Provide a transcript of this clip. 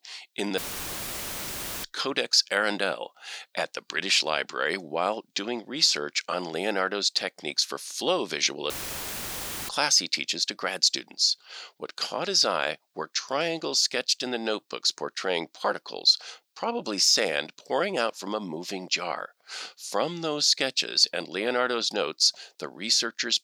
in the released Codex Arundel at the British Library while doing research on Leonardo's techniques for flow visualization class he teaches to grad students. What caught his eye were triangles sketched in the notebooks portraying particles, probably sand, pouring out from a moving jar. From those sketches and Leonardo's notes, the researchers